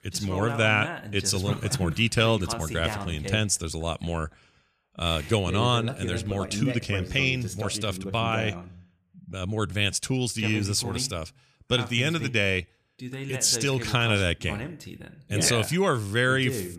it's more of that it's, a little, it's more detailed it's more graphically intense there's a lot more uh, going on and there's more to the campaign more stuff to buy uh, more advanced tools to use this sort of stuff but at the end of the day it's still kind of that game and yeah. so, if you are very